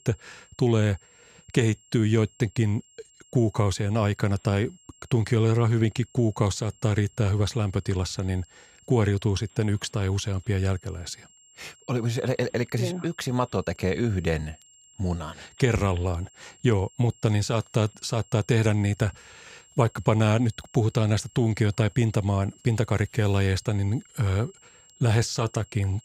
tulee kehittyy joidenkin kuukausien aikana tai tunkiolieron hyvinkin kuukausi saattaa riittää hyvässä lämpötilassa, niin kuoriutuu sitten yksi tai useampia jälkeläisiä. Oli, eli eli, siis yksi mato tekee yhden munan. Kerrallaan, joo, mutta niin saattaa, saattaa tehdä niitä, vaikkapa nämä, nyt kun puhutaan näistä tunkio- tai pintamaan, pintakarikkeen lajeista, niin ö, lähes satakin